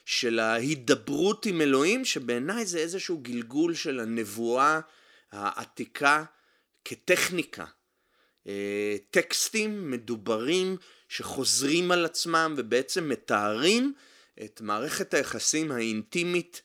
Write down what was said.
של ההידברות עם אלוהים, שבעיניי זה איזשהו גלגול של הנבואה העתיקה כטכניקה. טקסטים מדוברים שחוזרים על עצמם ובעצם מתארים את מערכת היחסים האינטימית,